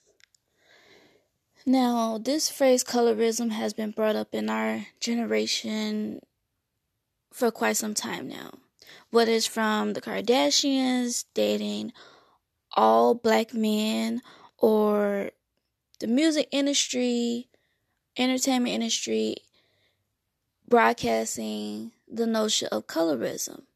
Now, this phrase colorism has been brought up in our generation for quite some time now. Whether it's from the Kardashians dating all black men, or the music industry, entertainment industry. Broadcasting the notion of colorism,